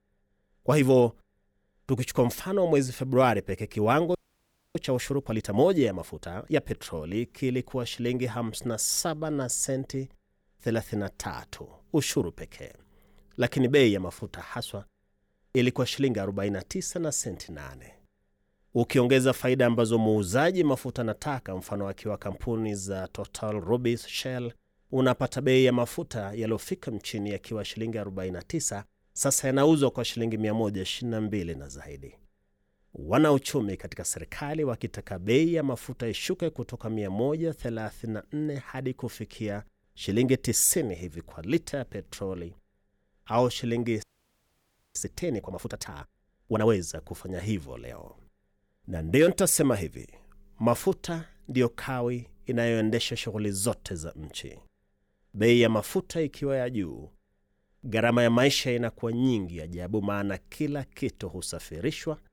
kwa hivyo tukichukua mfano wa mwezi februari pekee kiwango cha ushuru kwa lita moja ya mafuta ya petroli kilikuwa shilingi 57 na senti 33 ushuru pekee lakini bei ya mafuta haswa ilikuwa shilingi 49 na senti 8 ukiongeza faida ambazo muuzaji mafuta anataka mfano akiwa kampuni za total Rubis, shell unapata bei ya mafuta yaliyofika mchini yakiwa shilingi 49 sasa yanauzwa kwa shilingi 1220 na zaidi wana uchumi katika serikali wakitaka bei ya mafuta ishuke kutoka 134 hadi kufikia shilingi 90 hivi kwa lita ya petroli au shilingi 60 kwa mafuta taa wanaweza kufanya hivyo leo na ndiyo nitasema hivi mafuta ndiyo kawi inayoendesha shughuli zote za nchi bei ya mafuta ikiwa ya juu gharama ya maisha inakuwa nyingi ajabu maana kila kitu husafirishwa